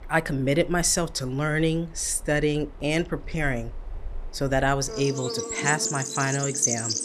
I committed myself to learning, studying, and preparing so that I was able to pass my final exam